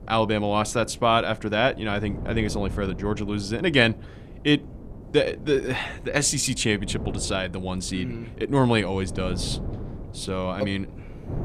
Alabama lost that spot after that. You know, I think I think it's only fair that Georgia loses. it. And again, it the the the SEC championship will decide the one seed. Mm-hmm. It normally always does. So I mean,